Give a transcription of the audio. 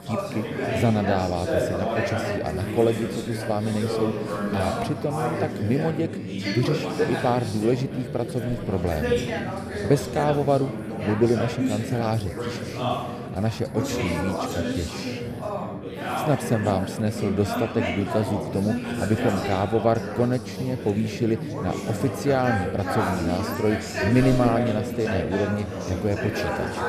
zanadáváte si na počasí a na kolegy, co tu s vámi nejsou a přitom jen tak mimo děk vyřešíte i pár důležitých pracovních problémů. Bez kávovaru by byly naše kanceláře těžší a naše oční víčka těžší. Snad jsem vám snesl dostatek důkazů k tomu, abychom kávovar konečně povýšili na oficiální pracovní nástroj, minimálně na stejné úrovni, jako je počítač.